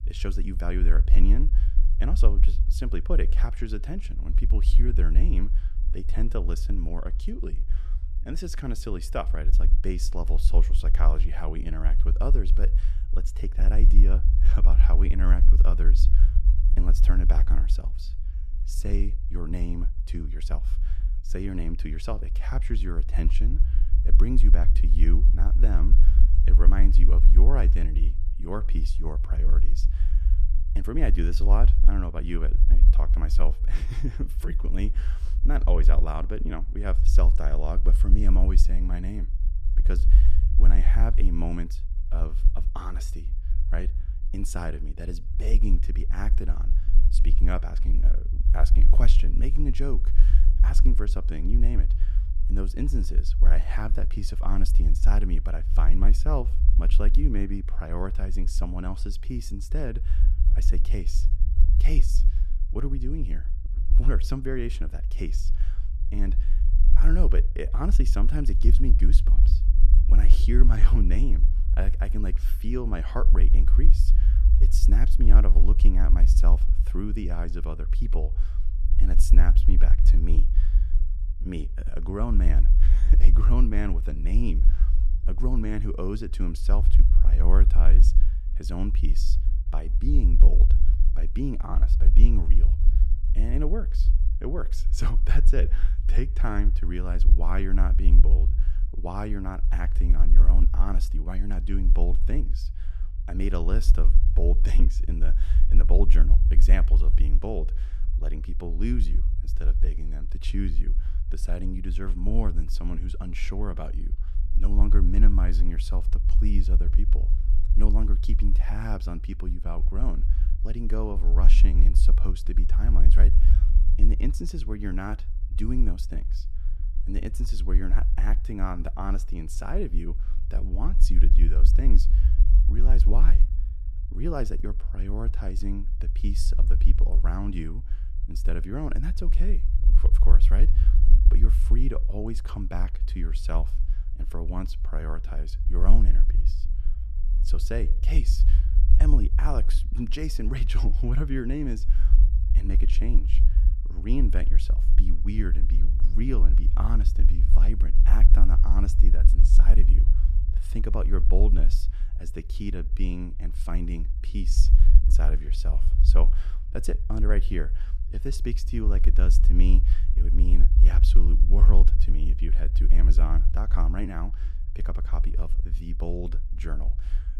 It shows that you value their opinion. And also, just simply put, it captures attention. When people hear their name, they tend to listen more acutely. And this is kind of silly stuff, right? It's like base level social psychology, how we interact with others. But let's take that idea about how we interact with others and let's turn it back on ourselves. Say your name to yourself say your name to yourself it captures your attention it brings you back to you not them it reminds you of your identity your peace your priorities and for me i do this a lot i don't know about you but i talk to myself frequently not always out loud but you know we have self dialogue but for me i'm always saying my name because when i have a moment of of honesty right inside of me that is begging to be acted on speaking up asking uh, asking a question making a joke Asking for something, you name it. In those instances where I have that piece of honesty inside of me, but I find myself, much like you, maybe prioritizing someone else's piece instead, I say, "Case, case. What are we doing here? Or some variation of that case." And I don't know, but it, honestly, sometimes it gives me goosebumps when I hear my own name. I, I can like feel my heart rate increase. It snaps me out of looking at myself through the eyes of other people and it snaps me back to me me a grown man a grown man with a name a grown man who owes it to himself to prioritize his own peace by being bold by being honest by being real and it works it works so that's it take time to realize why you're not being bold why you're not acting on your own honesty why you're not doing bold things i made a list of bold things in the in the bold journal examples of being bold Letting people lose you instead of begging them to choose you, deciding you deserve more than someone who's unsure about you, no longer minimizing yourself to please other people, no longer keeping tabs on people you've outgrown, letting go of rushing and supposed to be timelines, right? In the instances where you're not doing those things, in the instances where you're not acting on the honesty inside of you that wants you to do those things, realize why. Realize that you're prioritizing the peace of the people around you. Instead of your own, and that's okay, of course, right? But you're free to always come back to yourself and for once prioritize your own inner peace. So say, Case, Emily, Alex, Jason, Rachel, whatever your name is, and make a change. Reinvent yourself. Be weird and be real and be honest and be vibrant. Act on the honesty that's inside of you think about your boldness as the key to being and finding peace inside of yourself so that's it under right here if this speaks to you like it does to me it would mean the absolute world to me if you'd head to amazon.com right now pick up a copy of the bold journal